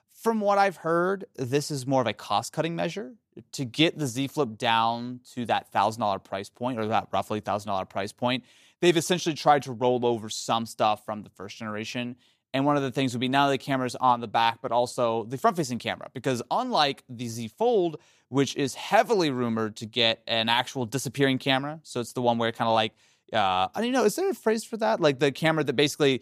From what I've heard, this is more of a cost-cutting measure to get the Z Flip down to that $1,000 price point or that roughly $1,000 price point. They've essentially tried to roll over some stuff from the first generation. And one of the things would be now the camera's on the back, but also the front-facing camera. Because unlike the Z Fold, which is heavily rumored to get an actual disappearing camera, so it's the one where kind of like uh, I don't know. Is there a phrase for that? Like the camera that basically